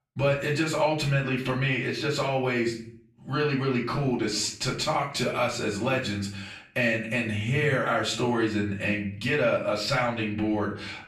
But it just ultimately for me, it's just always really, really cool to to talk to us as legends. And, and hear our stories and, and get a, a sounding board